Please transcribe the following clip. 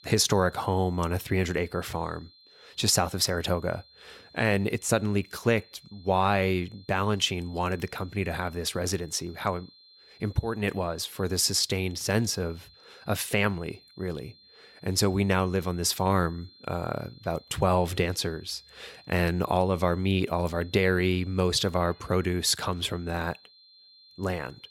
historic home on a 300 acre farm. Just south of Saratoga, and it suddenly clicked why Balanchine wanted the company to have this residency. How important it was for the sustained sense of a family, really. And so we now live on this farm. Uh, about twelve dancers, and all of our meat, all of our dairy, most of our produce comes from that land.